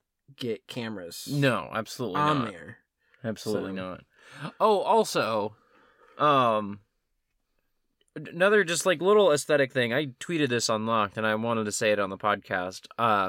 get cameras. No, absolutely on not. On there. Absolutely so. not. Oh, also, um, Another just like little aesthetic thing. I tweeted this unlocked, and I wanted to say it on the podcast.